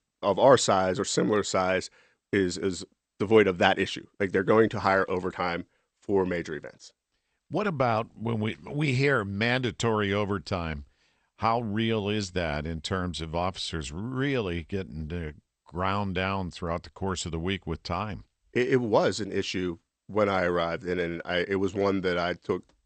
of our size or similar size is, is devoid of that issue. Like they're going to hire overtime for major events. What about when we we hear mandatory overtime? How real is that in terms of officers really getting to ground down throughout the course of the week with time? It, it was an issue when I arrived, and, and I, it was one that I took